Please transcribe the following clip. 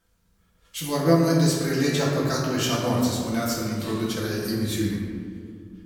și vorbeam noi despre legea păcatului și a morții spuneați în introducerea emisiunii.